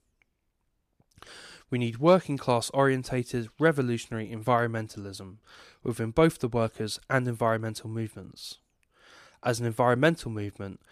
We need working class orientated revolutionary environmentalism within both the workers' and environmental movements. As an environmental movement,